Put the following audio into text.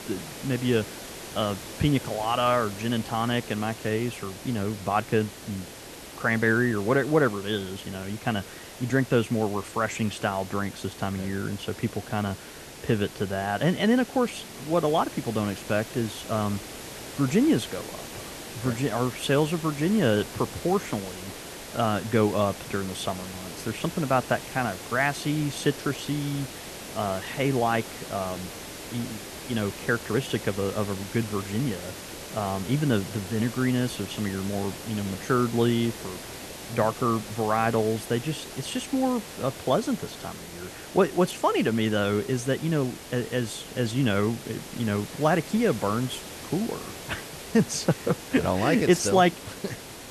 maybe a a uh, piña colada or gin and tonic in my case or you know vodka and cranberry or whatever whatever it is you know you kind of you drink those more refreshing style drinks this time yeah. of year and so people kind of pivot to that and and then of course what a lot of people don't expect is um virginias go up Virginia yeah. our sales of virginia proportionally uh go up during the summer months there's something about that kind of grassy citrusy uh hay like um e- you know characteristic of a of a good virginia um, even the the vinegreeness of some of your more you know matured leaf or mm. darker varietals they just it's just more uh, pleasant this time of year what, what's funny to me though is that you know as as you know it, you know latakia burns cooler and so, i don't like it it's still. like